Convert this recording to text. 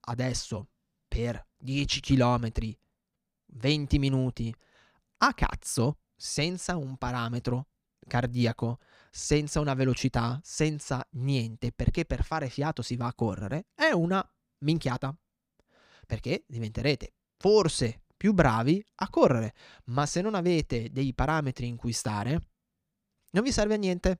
adesso per 10 km 20 minuti a cazzo senza un parametro cardiaco, senza una velocità, senza niente, perché per fare fiato si va a correre, è una minchiata. Perché diventerete forse più bravi a correre, ma se non avete dei parametri in cui stare, non vi serve a niente.